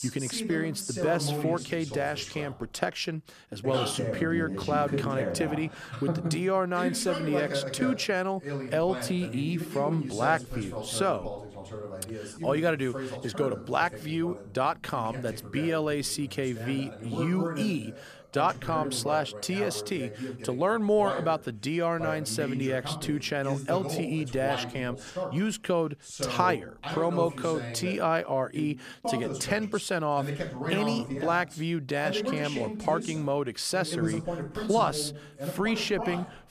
You can experience the best 4K dashcam protection as well as superior cloud connectivity with the DR970X two channel LTE from Blackview. So, all you got to do is go to blackview.com, that's B L A C K V U E, dot com slash T S T to learn more about the DR970X two channel LTE dash cam. Use code TIRE, promo code T I R E, to get 10% off any blackview dash cam or parking mode accessory plus free shipping